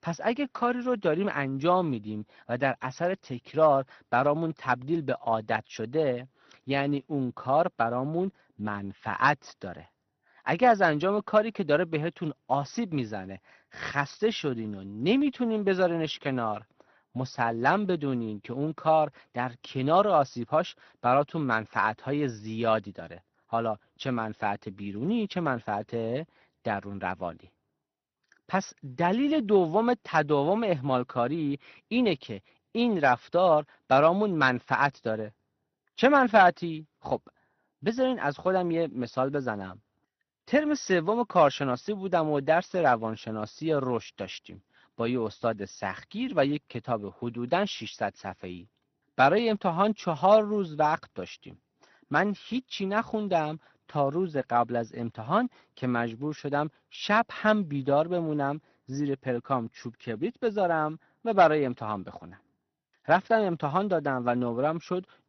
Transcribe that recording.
پس اگه کاری رو داریم انجام میدیم و در اثر تکرار برامون تبدیل به عادت شده یعنی اون کار برامون منفعت داره اگه از انجام کاری که داره بهتون آسیب میزنه خسته شدین و نمیتونین بذارینش کنار مسلم بدونین که اون کار در کنار آسیبهاش براتون منفعتهای زیادی داره حالا چه منفعت بیرونی چه منفعت درون روانی پس دلیل دوم تداوم کاری اینه که این رفتار برامون منفعت داره. چه منفعتی؟ خب بذارین از خودم یه مثال بزنم. ترم سوم کارشناسی بودم و درس روانشناسی رشد داشتیم با یه استاد سختگیر و یک کتاب حدودا 600 صفحه ای برای امتحان چهار روز وقت داشتیم من هیچی نخوندم تا روز قبل از امتحان که مجبور شدم شب هم بیدار بمونم زیر پلکام چوب کبریت بذارم و برای امتحان بخونم رفتم امتحان دادم و نورم شد